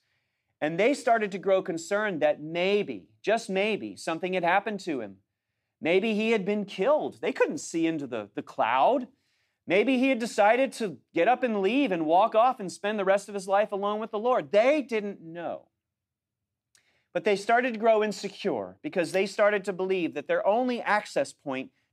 And they started to grow concerned that maybe, just maybe, something had happened to him. Maybe he had been killed. They couldn't see into the, the cloud. Maybe he had decided to get up and leave and walk off and spend the rest of his life alone with the Lord. They didn't know. But they started to grow insecure because they started to believe that their only access point